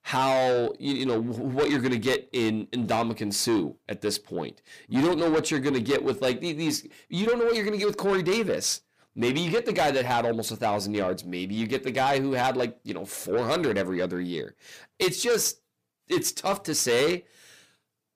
how you know what you're gonna get in in Sue at this point. You don't know what you're gonna get with like these. You don't know what you're gonna get with Corey Davis. Maybe you get the guy that had almost a thousand yards. Maybe you get the guy who had like you know four hundred every other year. It's just, it's tough to say.